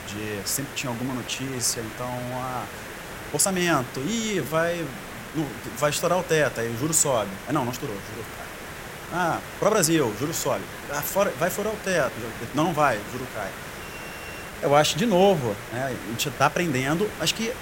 de sempre tinha alguma notícia. Então, a ah, orçamento, e vai, vai estourar o teto, aí o juro sobe. Ah, não, não estourou, o juro cai. Ah, pro Brasil, juro sobe. Afora, vai furar o teto, não, não vai, juro cai. Eu acho de novo, né, a gente está aprendendo. Acho que,